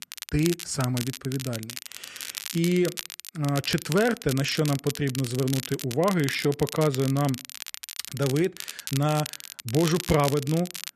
Ти саме відповідальний. І четверте, на що нам потрібно звернути увагу, і що показує нам Давид на Божу праведну.